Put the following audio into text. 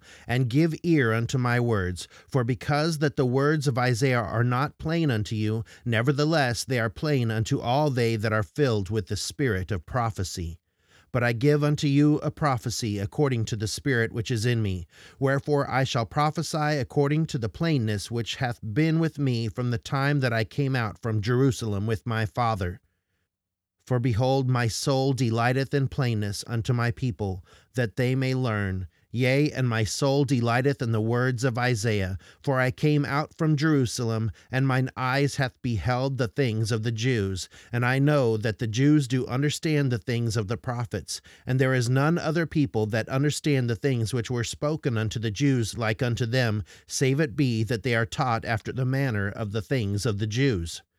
and give ear unto my words; for because that the words of Isaiah are not plain unto you, nevertheless they are plain unto all they that are filled with the spirit of prophecy. But I give unto you a prophecy according to the spirit which is in me: wherefore I shall prophesy according to the plainness which hath been with me from the time that I came out from Jerusalem with my Father. For behold, my soul delighteth in plainness unto my people, that they may learn. Yea, and my soul delighteth in the words of Isaiah. For I came out from Jerusalem, and mine eyes hath beheld the things of the Jews, and I know that the Jews do understand the things of the prophets. And there is none other people that understand the things which were spoken unto the Jews like unto them, save it be that they are taught after the manner of the things of the Jews.